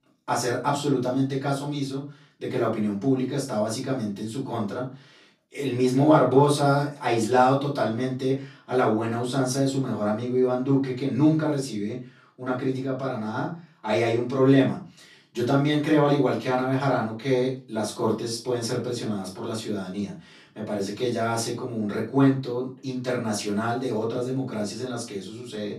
hacer absolutamente caso omiso de que la opinión pública está básicamente en su contra. El mismo Barbosa, aislado totalmente a la buena usanza de su mejor amigo Iván Duque, que nunca recibe una crítica para nada, ahí hay un problema. Yo también creo, al igual que Ana Bejarano, que las cortes pueden ser presionadas por la ciudadanía. Me parece que ella hace como un recuento internacional de otras democracias en las que eso sucede.